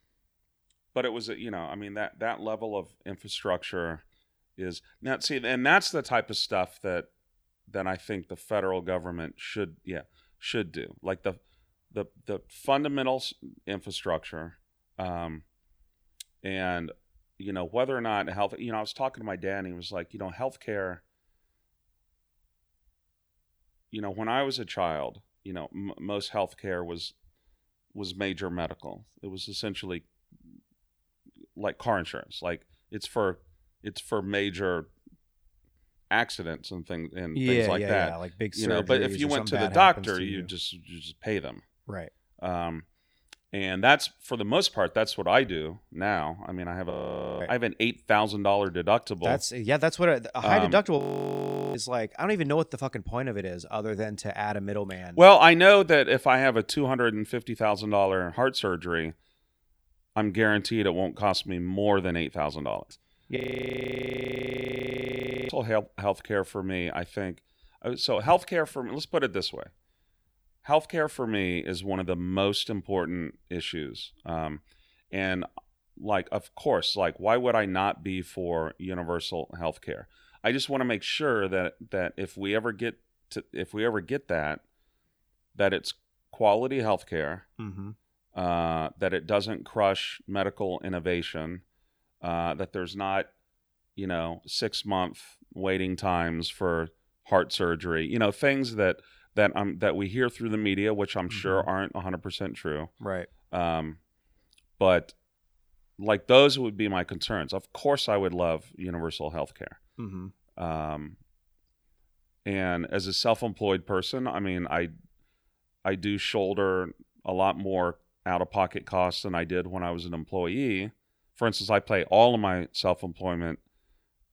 but it was. You know, I mean that that level of infrastructure is. Now, see, and that's the type of stuff that that I think the federal government should. Yeah should do like the the the fundamentals infrastructure um and you know whether or not health you know I was talking to my dad and he was like you know healthcare you know when i was a child you know m- most healthcare was was major medical it was essentially like car insurance like it's for it's for major Accidents and things and yeah, things like yeah, that, yeah. like big, you know. But if you went to the doctor, to you. you just you just pay them, right? Um, and that's for the most part. That's what I do now. I mean, I have right? I have an eight thousand dollar deductible. That's yeah. That's what a, a high um, deductible is like. I don't even know what the fucking point of it is, other than to add a middleman. Well, I know that if I have a two hundred and fifty thousand dollar heart surgery, I'm guaranteed it won't cost me more than eight thousand dollars yeah universal health care for me i think so health care for me let's put it this way health care for me is one of the most important issues um, and like of course like why would i not be for universal health care i just want to make sure that that if we ever get to if we ever get that that it's quality health care mm-hmm. uh, that it doesn't crush medical innovation uh, that there's not you know six month waiting times for heart surgery you know things that that i'm that we hear through the media which i'm mm-hmm. sure aren't 100% true right um but like those would be my concerns of course i would love universal health care mm-hmm. um and as a self-employed person i mean i i do shoulder a lot more out of pocket costs than i did when i was an employee for instance i pay all of my self-employment